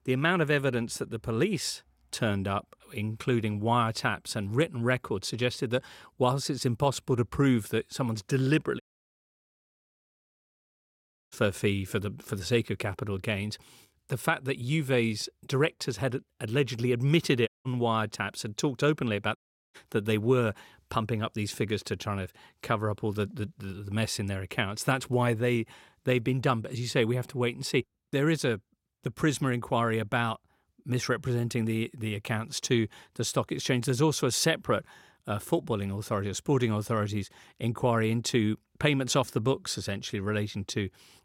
the amount of evidence that the police, Turned up, including wiretaps and written records, suggested that whilst it's impossible to prove that someone's deliberately transfer fee for the for the sake of capital gains, the fact that Juve's directors had allegedly admitted it on wiretaps and talked openly about that they were pumping up these figures to try and cover up all the the, the mess in their accounts. That's why they have been done. But as you say, we have to wait and see. There is a the Prisma inquiry about. Misrepresenting the, the accounts to the stock exchange. There's also a separate uh, footballing authority, a sporting authority's inquiry into payments off the books, essentially relating to